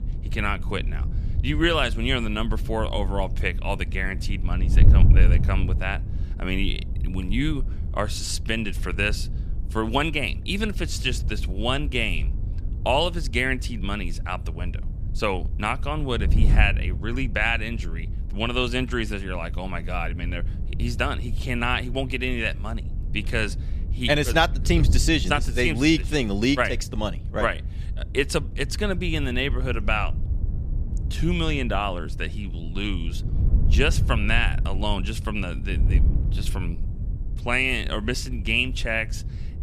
He cannot quit now. You realize when you're in the number four overall pick, all the guaranteed monies that come that come with that. I mean, when you are suspended for this for one game, even if it's just this one game, all of his guaranteed monies out the window. So, knock on wood, if he had a really bad injury, one of those injuries that you're like, oh my god, I mean, they're, he's done. He cannot, he won't get any of that money because he. And it's uh, not the team's decision. It's not this the league decision. thing. The league right. takes the money. Right. Right. It's a. It's going to be in the neighborhood about. Two million dollars that he will lose just from that alone, just from the, the the just from playing or missing game checks